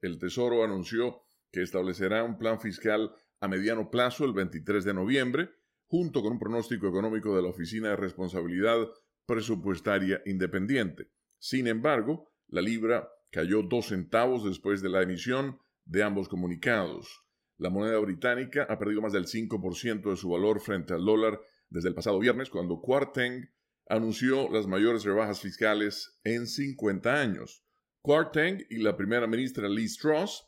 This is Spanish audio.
el Tesoro anunció que establecerá un plan fiscal a mediano plazo el 23 de noviembre, junto con un pronóstico económico de la Oficina de Responsabilidad Presupuestaria Independiente. Sin embargo, la libra cayó dos centavos después de la emisión de ambos comunicados. La moneda británica ha perdido más del 5% de su valor frente al dólar desde el pasado viernes, cuando Quartet anunció las mayores rebajas fiscales en 50 años. Quarteng y la primera ministra Liz Truss,